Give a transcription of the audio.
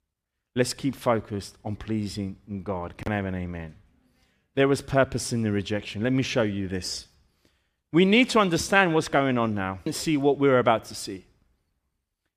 Let's keep focused on pleasing God. Can I have an amen? There was purpose in the rejection. Let me show you this. We need to understand what's going on now and see what we we're about to see.